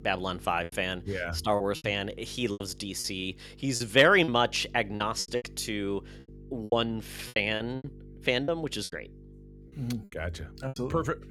Babylon Five fan, yeah. Star Wars fan. He loves DC. He's very much agnostic to one fan fandom, which is great. Gotcha. Absolutely. Perfect.